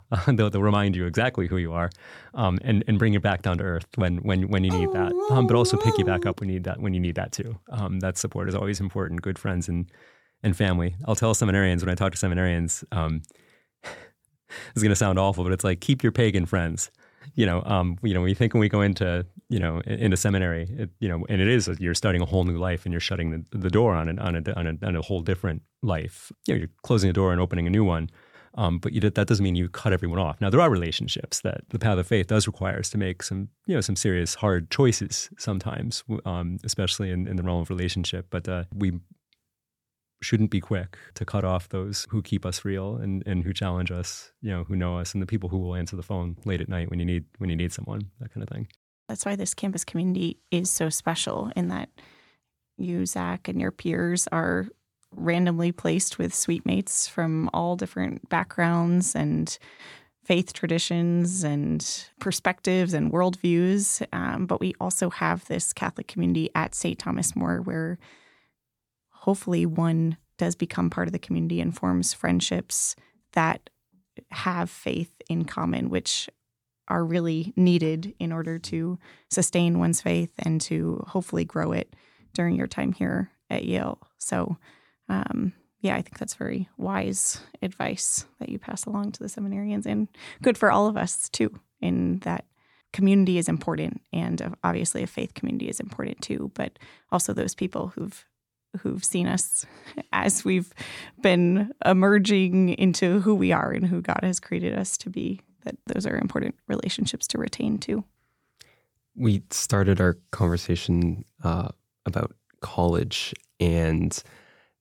they'll, they'll remind you exactly who you are, um, and, and bring you back down to earth when, when, when you need that. Um, but also pick you back up when you need that. When you need that too, um, that support is always important. Good friends and, and family. I'll tell seminarians when I talk to seminarians. Um, it's going to sound awful, but it's like keep your pagan friends. You know um, you know we think when we go into you know in the seminary it, you know and it is you're starting a whole new life and you're shutting the, the door on an, on a, on, a, on a whole different life you know, you're closing the door and opening a new one um, but you that doesn't mean you cut everyone off now there are relationships that the path of faith does require us to make some you know some serious hard choices sometimes um, especially in, in the realm of relationship but uh we Shouldn't be quick to cut off those who keep us real and, and who challenge us, you know, who know us, and the people who will answer the phone late at night when you need when you need someone, that kind of thing. That's why this campus community is so special in that you, Zach, and your peers are randomly placed with sweet mates from all different backgrounds and faith traditions and perspectives and worldviews. Um, but we also have this Catholic community at St. Thomas More where. Hopefully, one does become part of the community and forms friendships that have faith in common, which are really needed in order to sustain one's faith and to hopefully grow it during your time here at Yale. So, um, yeah, I think that's very wise advice that you pass along to the seminarians and good for all of us, too, in that community is important. And obviously, a faith community is important, too, but also those people who've who've seen us as we've been emerging into who we are and who god has created us to be that those are important relationships to retain too we started our conversation uh, about college and